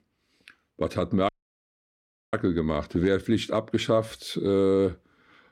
was hat Merkel gemacht? Wehrpflicht abgeschafft, äh,